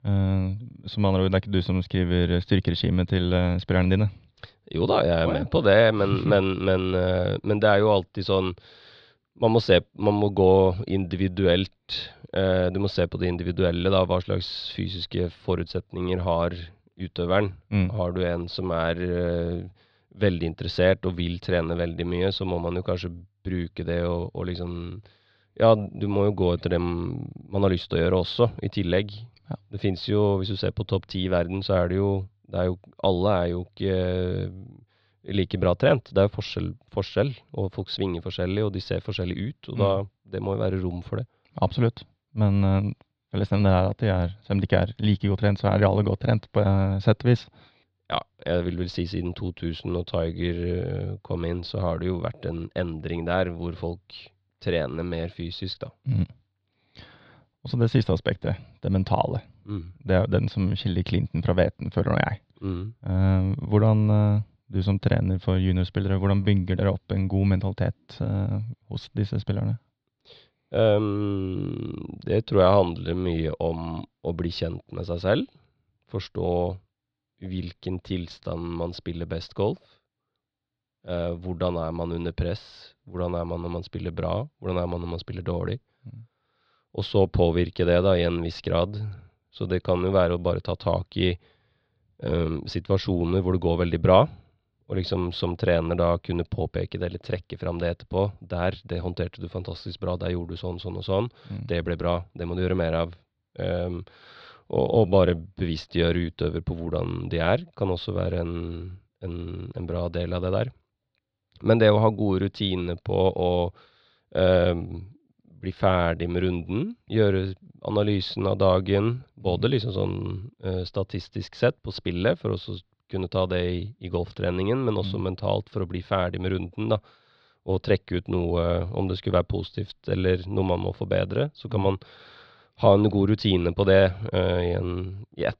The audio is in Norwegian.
som andre, det er ikke du som skriver styrkeregime til uh, spreeren dine? Jo da, jeg er med på det, men, men, men, uh, men det er jo alltid sånn Man må, se, man må gå individuelt. Uh, du må se på det individuelle, da, hva slags fysiske forutsetninger har Mm. Har du en som er uh, veldig interessert og vil trene veldig mye, så må man jo kanskje bruke det og, og liksom Ja, du må jo gå etter det man har lyst til å gjøre også, i tillegg. Ja. Det finnes jo, hvis du ser på topp ti i verden, så er det jo, det er jo Alle er jo ikke uh, like bra trent. Det er jo forskjell, forskjell, og folk svinger forskjellig, og de ser forskjellig ut, og mm. da Det må jo være rom for det. Absolutt. Men uh eller det Selv om de ikke er like godt trent, så er de alle godt trent, på uh, sett og vis. Ja, jeg vil vel si siden 2000 og Tiger uh, kom inn, så har det jo vært en endring der, hvor folk trener mer fysisk, da. Mm. Og så det siste aspektet, det mentale. Mm. Det er jo den som skiller Clinton fra Veten, føler nå jeg. Mm. Uh, hvordan, uh, du som trener for juniorspillere, hvordan bygger dere opp en god mentalitet uh, hos disse spillerne? Um, det tror jeg handler mye om å bli kjent med seg selv. Forstå hvilken tilstand man spiller best golf. Uh, hvordan er man under press? Hvordan er man når man spiller bra? Hvordan er man når man spiller dårlig? Mm. Og så påvirke det da i en viss grad. Så det kan jo være å bare ta tak i um, situasjoner hvor det går veldig bra. Og liksom som trener da kunne påpeke det eller trekke fram det etterpå. 'Der det håndterte du fantastisk bra. Der gjorde du sånn, sånn og sånn. Mm. Det ble bra. Det må du gjøre mer av.' Å um, bare bevisstgjøre utøver på hvordan de er, kan også være en, en, en bra del av det der. Men det å ha gode rutiner på å um, bli ferdig med runden, gjøre analysen av dagen både liksom sånn uh, statistisk sett på spillet, for også kunne ta det i, i golftreningen, men også mm. mentalt for å bli ferdig med runden. da Og trekke ut noe, om det skulle være positivt eller noe man må forbedre. Så kan man ha en god rutine på det uh, i, en, i